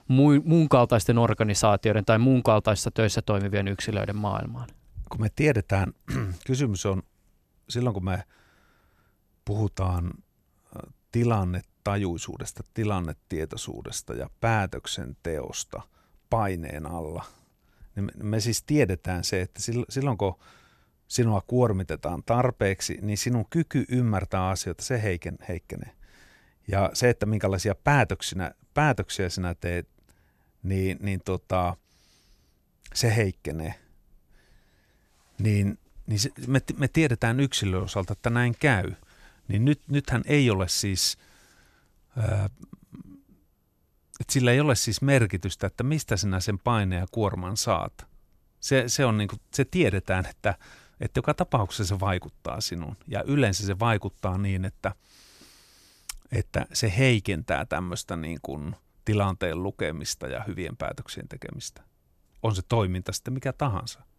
mu- muun kaltaisten organisaatioiden tai muun kaltaisissa töissä toimivien yksilöiden maailmaan. Kun me tiedetään, kysymys on silloin, kun me puhutaan tilannetajuisuudesta, tilannetietoisuudesta ja päätöksenteosta paineen alla, niin me, me siis tiedetään se, että silloin kun sinua kuormitetaan tarpeeksi, niin sinun kyky ymmärtää asioita, se heikken, heikkenee. Ja se, että minkälaisia päätöksiä sinä teet, niin, niin tota, se heikkenee. Niin, niin se, me, me tiedetään yksilön osalta, että näin käy. Niin nyt, nythän ei ole siis, ää, että sillä ei ole siis merkitystä, että mistä sinä sen paineen ja kuorman saat. Se, se on niin kuin, Se tiedetään, että että joka tapauksessa se vaikuttaa sinuun ja yleensä se vaikuttaa niin, että, että se heikentää tämmöistä niin kuin tilanteen lukemista ja hyvien päätöksien tekemistä. On se toiminta sitten mikä tahansa.